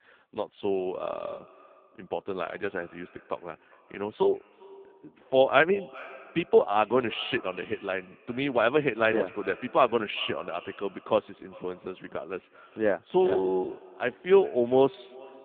not so uh, important like i just I had to use tiktok like you know so for i mean people are going to shit on the headline to me whatever headline yeah. was put there people are going to shit on the article because it's influencers regardless yeah so yeah. i feel almost